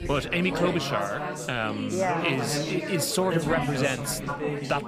but Amy Klobuchar um, yeah. is, is is sort of represents th- that